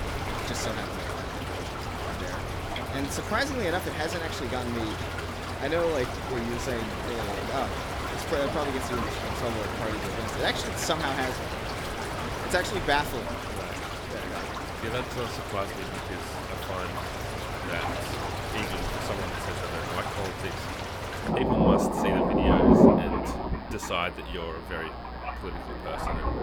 it just so happened that i kind of ended up there and surprisingly enough it hasn't actually gotten me i know like you were saying earlier like ah oh, this probably gets you in trouble at parties or events it actually somehow hasn't it's actually baffling right that it hasn't yeah that does sort of surprise me because i find that even for someone that says they don't like politics people must see the videos and decide that you're a very political person and